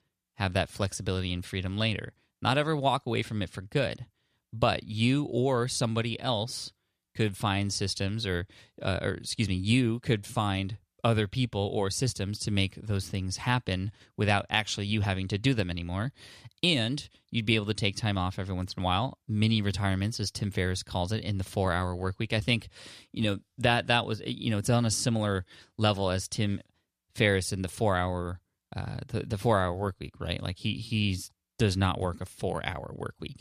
have that flexibility and freedom later not ever walk away from it for good but you or somebody else could find systems or, uh, or excuse me you could find other people or systems to make those things happen without actually you having to do them anymore and you'd be able to take time off every once in a while mini retirements as tim Ferriss calls it in the 4 hour work week i think you know that that was you know it's on a similar level as tim Ferriss in the 4 hour uh, the, the 4 hour work week right like he he's does not work a 4 hour work